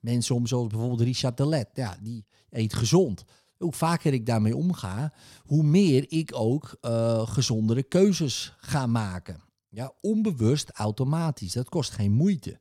mensen om, zoals bijvoorbeeld Richard de Ja, die eet gezond. Hoe vaker ik daarmee omga, hoe meer ik ook uh, gezondere keuzes ga maken. Ja, onbewust, automatisch. Dat kost geen moeite.